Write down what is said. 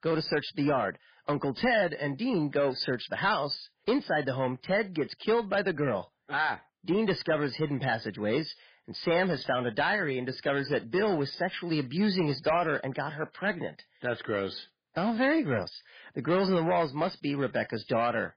go to search the yard. Uncle Ted and Dean go search the house. Inside the home, Ted gets killed by the girl. Ah. Dean discovers hidden passageways, and Sam has found a diary and discovers that Bill was sexually abusing his daughter and got her pregnant. That's gross. Oh, very gross. The girls in the walls must be Rebecca's daughter.